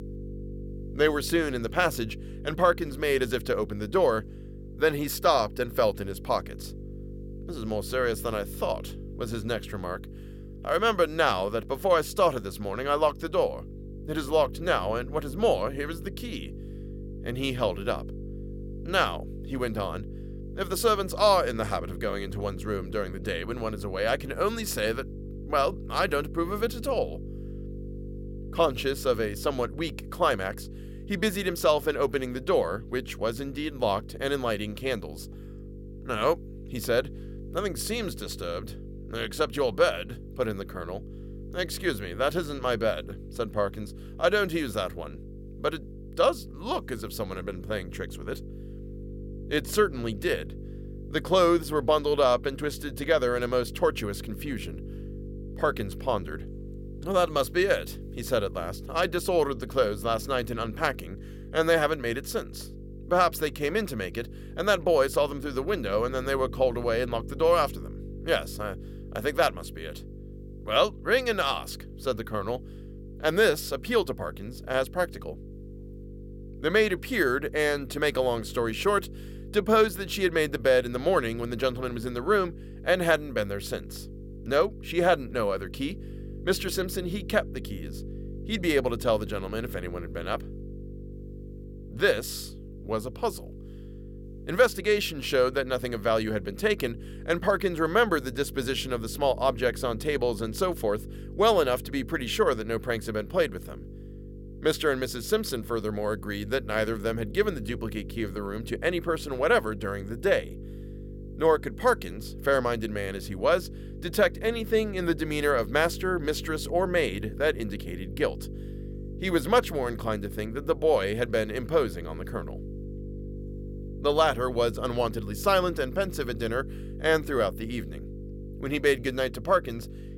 they were soon in the passage and parkins made as if to open the door then he stopped and felt in his pockets this is more serious than i thought was his next remark. I remember now that before I started this morning, I locked the door. It is locked now, and what is more, here is the key. And he held it up. Now, he went on, if the servants are in the habit of going into one's room during the day when one is away, I can only say that, well, I don't approve of it at all. Conscious of a somewhat weak climax, he busied himself in opening the door, which was indeed locked, and in lighting candles. No, he said, nothing seems disturbed. Except your bed, put in the colonel. Excuse me, that isn't my bed, said Parkins. I don't use that one. But it does look as if someone had been playing tricks with it. It certainly did. The clothes were bundled up and twisted together in a most tortuous confusion. Parkins pondered. Well, that must be it, he said at last. I disordered the clothes last night in unpacking, and they haven't made it since. Perhaps they came in to make it, and that boy saw them through the window, and then they were called away and locked the door after them. Yes, I. I think that must be it. Well, ring and ask," said the colonel, and this appealed to Parkins as practical. The maid appeared and to make a long story short, deposed that she had made the bed in the morning when the gentleman was in the room and hadn't been there since. "No, she hadn't no other key. Mr. Simpson, he kept the keys. He'd be able to tell the gentleman if anyone had been up." This was a puzzle. Investigation showed that nothing of value had been taken, and Parkins remembered the disposition of the small objects on tables and so forth well enough to be pretty sure that no pranks had been played with them. Mr. and Mrs. Simpson, furthermore, agreed that neither of them had given the duplicate key of the room to any person whatever during the day. Nor could Parkins, fair minded man as he was, detect anything in the demeanor of master, mistress, or maid that indicated guilt. He was much more inclined to think that the boy had been imposing on the Colonel. The latter was unwontedly silent and pensive at dinner and throughout the evening. When he bade good night to Parkins,